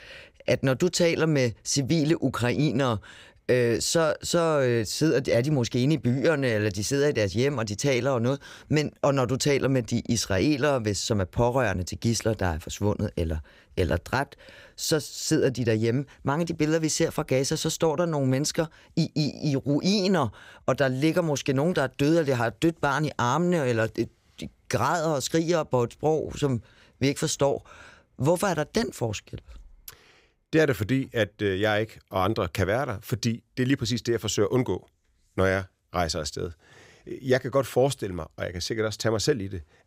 at når du taler med civile ukrainere, øh, så, så øh, sidder de, er de måske inde i byerne, eller de sidder i deres hjem, og de taler og noget. Men, og når du taler med de israelere, hvis, som er pårørende til gisler, der er forsvundet eller, eller dræbt, så sidder de derhjemme. Mange af de billeder, vi ser fra Gaza, så står der nogle mennesker i, i, i ruiner, og der ligger måske nogen, der er døde, eller de har et dødt barn i armene, eller de græder og skriger på et sprog, som vi ikke forstår. Hvorfor er der den forskel? Det er det fordi, at jeg ikke og andre kan være der, fordi det er lige præcis det, jeg forsøger at undgå, når jeg rejser afsted. Jeg kan godt forestille mig, og jeg kan sikkert også tage mig selv i det,